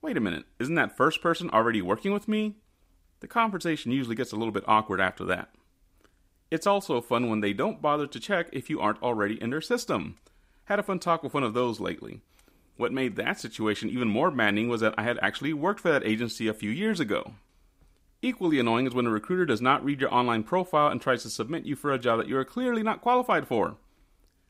wait a minute, isn't that first person already working with me? The conversation usually gets a little bit awkward after that. It's also fun when they don't bother to check if you aren't already in their system. Had a fun talk with one of those lately. What made that situation even more maddening was that I had actually worked for that agency a few years ago. Equally annoying is when a recruiter does not read your online profile and tries to submit you for a job that you are clearly not qualified for.